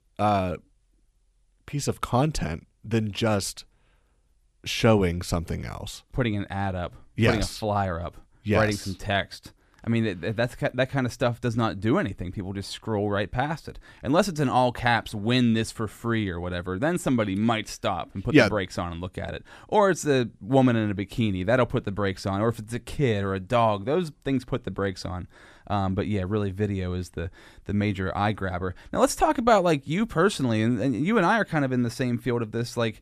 uh, piece of content than just showing something else putting an ad up yes. putting a flyer up yes. writing some text i mean that, that's, that kind of stuff does not do anything people just scroll right past it unless it's in all caps win this for free or whatever then somebody might stop and put yeah. the brakes on and look at it or it's a woman in a bikini that'll put the brakes on or if it's a kid or a dog those things put the brakes on um, but yeah really video is the, the major eye grabber now let's talk about like you personally and, and you and i are kind of in the same field of this like